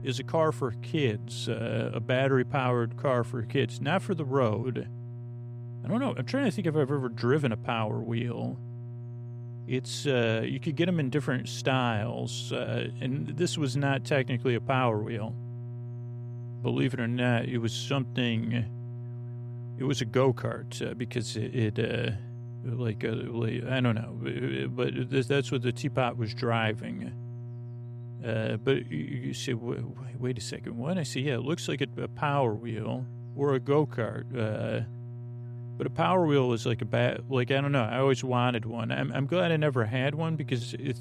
is a car for kids, uh, a battery-powered car for kids, not for the road. I don't know. I'm trying to think if I've ever driven a power wheel. It's, uh, you could get them in different styles. Uh, and this was not technically a power wheel, believe it or not. It was something, it was a go kart uh, because it, it uh, like, a, like, I don't know, but, but this, that's what the teapot was driving. Uh, but you, you say, w- wait, wait a second, what I see. Yeah, it looks like a, a power wheel or a go kart. Uh, but a power wheel is like a bad, Like I don't know. I always wanted one. I'm, I'm glad I never had one because I